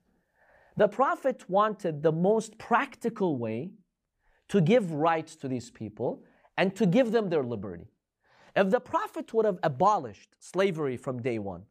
the prophet wanted the most practical way to give rights to these people and to give them their liberty if the prophet would have abolished slavery from day one